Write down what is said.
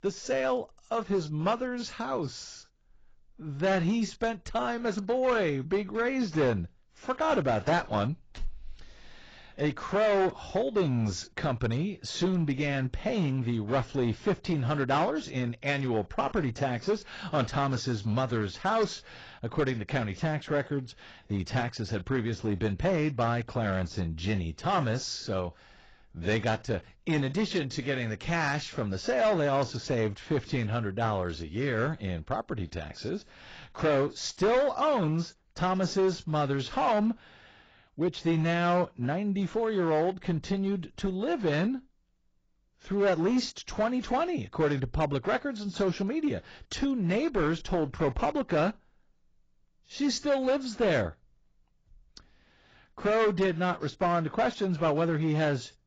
the sale of his mother's house that he spent time as a boy being raised in forgot about that one. A Crow Holdings Company soon began paying the roughly $1,500 in annual property taxes on Thomas's mother's house. According to county tax records, the taxes had previously been paid by Clarence and Ginny Thomas. So they got to, in addition to getting the cash from the sale, they also saved $1,500 a year in property taxes. Crow still owns Thomas's mother's home. Which the now ninety-four-year-old continued to live in through at least twenty twenty, according to public records and social media. Two neighbors told ProPublica she still lives there. Crow did not respond to questions about whether he has